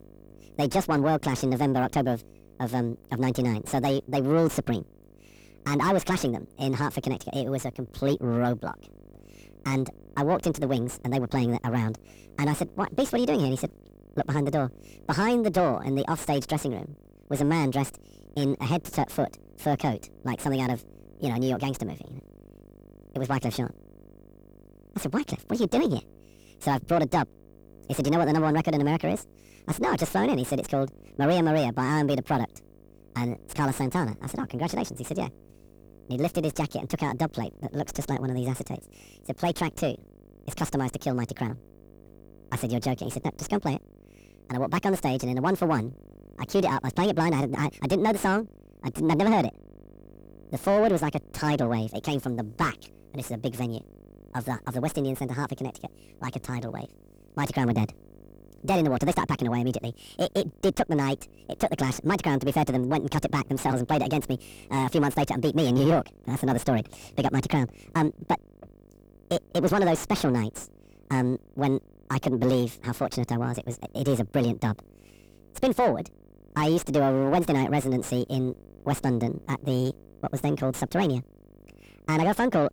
They just won World Clash in November, October of of, um, of ninety nine. So they they ruled supreme, and I was clashing them in Hartford, Connecticut. It was a complete roadblock, and. I walked into the wings and they were playing the, around and I said, What Beast, what are you doing here? And he said, Look behind the door. Behind the door in the offstage dressing room was a man dressed in a head to foot fur coat, like something out of, you know, a New York gangster movie. You know? It was Wycliffe Sean. I said, Wycliffe, what are you doing here? He said, I've brought a dub. He said, Do you know what the number one record in America is? I said, no, I've just flown in. He said, it's called Maria Maria by R&B The Product. And it's Carlos Santana. I said, oh, congratulations. He said, yeah. And he lifted his jacket and took out a dub plate that looks just like one of these acetates. He said, play track two. It's customized to Kill Mighty Crown. I said, you're joking. He said, no, just go and play it. And I walked back on the stage. And in a one-for-one, one, I queued it up. I was playing it blind. I, had, I, I didn't know the song. I didn't, I'd never heard it. The forward was like a tidal wave. It came from the back, and this is a big venue of the of the West Indian Centre, Hartford, Connecticut, like a tidal wave. Mighty Crown were dead. Dead in the water. They started packing away immediately. It, it it took the night, it took the clash. Mighty Crown, to be fair to them, went and cut it back themselves and played it against me uh, a few months later and beat me in New York. That's another story. Big up, Mighty Crown. Um, But it was one of those special nights um, when i couldn't believe how fortunate i was. It was. it is a brilliant dub. spin forward. i used to do a wednesday night residency in west london at the what was then called subterranea. and i got a phone call